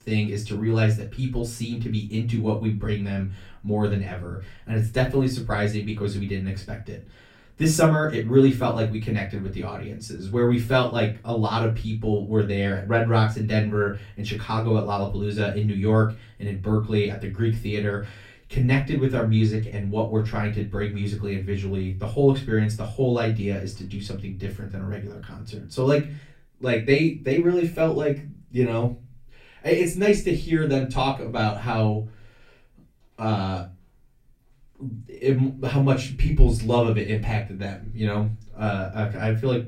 thing is to realize that people seem to be into what we bring them more than ever, and it's definitely surprising because we didn't expect it. This summer, it really felt like we connected with the audiences, where we felt like a lot of people were there at Red Rocks in Denver, and Chicago at Lollapalooza in New York, and in Berkeley at the Greek Theater connected with our music and what we're trying to bring musically and visually the whole experience the whole idea is to do something different than a regular concert so like like they they really felt like you know it's nice to hear them talk about how uh it, how much people's love of it impacted them you know uh I feel like